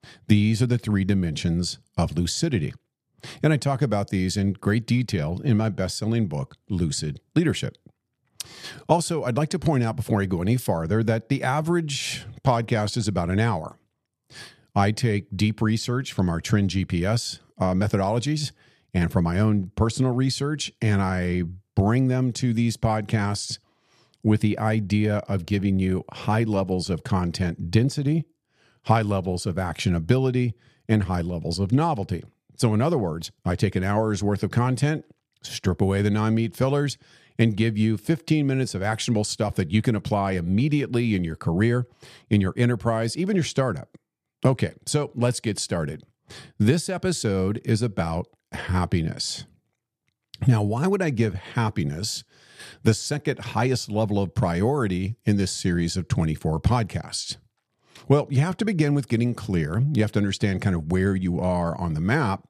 These are the three dimensions of lucidity. And I talk about these in great detail in my best selling book, Lucid Leadership. Also, I'd like to point out before I go any farther that the average podcast is about an hour. I take deep research from our Trend GPS uh, methodologies and from my own personal research, and I Bring them to these podcasts with the idea of giving you high levels of content density, high levels of actionability, and high levels of novelty. So, in other words, I take an hour's worth of content, strip away the non meat fillers, and give you 15 minutes of actionable stuff that you can apply immediately in your career, in your enterprise, even your startup. Okay, so let's get started. This episode is about happiness. Now, why would I give happiness the second highest level of priority in this series of 24 podcasts? Well, you have to begin with getting clear. You have to understand kind of where you are on the map.